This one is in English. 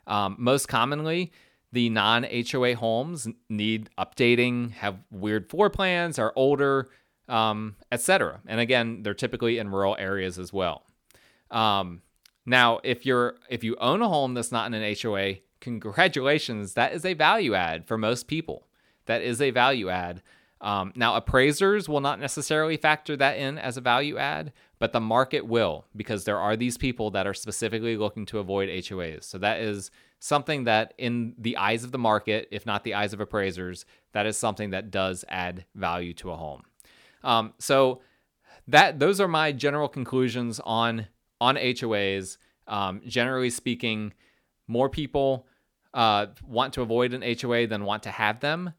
Um, most commonly, the non HOA homes need updating, have weird floor plans, are older. Um, Etc. And again, they're typically in rural areas as well. Um, now, if you're if you own a home that's not in an HOA, congratulations. That is a value add for most people. That is a value add. Um, now, appraisers will not necessarily factor that in as a value add, but the market will because there are these people that are specifically looking to avoid HOAs. So that is something that, in the eyes of the market, if not the eyes of appraisers, that is something that does add value to a home. Um, so that those are my general conclusions on on HOAs um, Generally speaking, more people uh, want to avoid an HOA than want to have them,